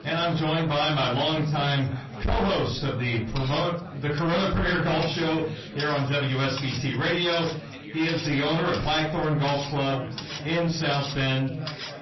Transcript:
and I'm joined by my longtime co-host of the promo- the Corona Premier Golf Show here on WSBT Radio. He is the owner at Blackthorn Golf Club in South Bend.